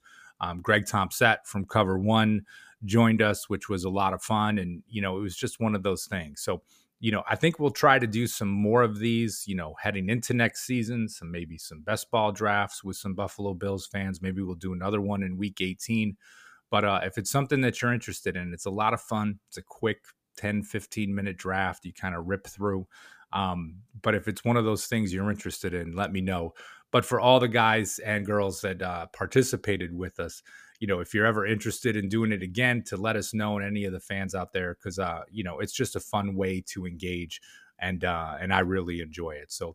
um, Greg Thompson from Cover One joined us, which was a lot of fun. And, you know, it was just one of those things. So, you know, I think we'll try to do some more of these, you know, heading into next season, some maybe some best ball drafts with some Buffalo Bills fans. Maybe we'll do another one in week 18. But uh, if it's something that you're interested in, it's a lot of fun. It's a quick 10, 15 minute draft you kind of rip through. Um, but if it's one of those things you're interested in, let me know. But for all the guys and girls that uh, participated with us, you know, if you're ever interested in doing it again, to let us know and any of the fans out there, because uh, you know it's just a fun way to engage, and uh, and I really enjoy it. So